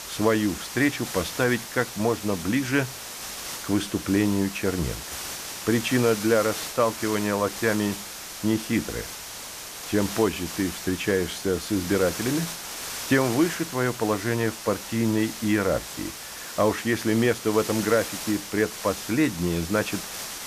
свою встречу поставить как можно ближе к выступлению Черненко. Причина для расталкивания локтями нехитрая. Чем позже ты встречаешься с избирателями, тем выше твое положение в партийной иерархии. А уж если место в этом графике предпоследнее, значит